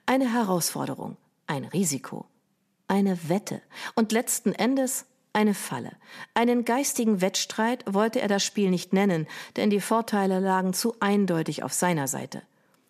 Eine Herausforderung, ein Risiko, eine Wette und letzten Endes... Eine Falle. Einen geistigen Wettstreit wollte er das Spiel nicht nennen, denn die Vorteile lagen zu eindeutig auf seiner Seite.